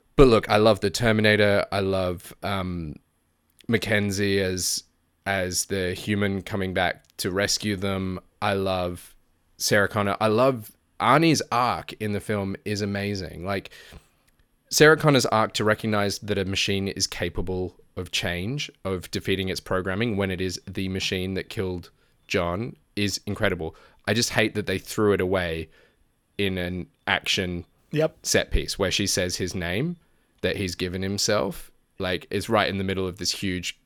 but look, I love the Terminator. I love Mackenzie um, as as the human coming back to rescue them. I love Sarah Connor. I love Arnie's arc in the film is amazing. Like Sarah Connor's arc to recognize that a machine is capable of change, of defeating its programming when it is the machine that killed John, is incredible. I just hate that they threw it away in an action. Yep. Set piece where she says his name that he's given himself. Like is right in the middle of this huge